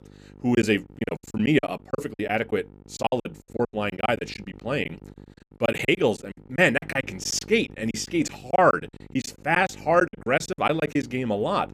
who is a you know for me a, a perfectly adequate, solid fourth line guy that should be playing but hagels I and mean, man that guy can skate and he skates hard he's fast hard aggressive i like his game a lot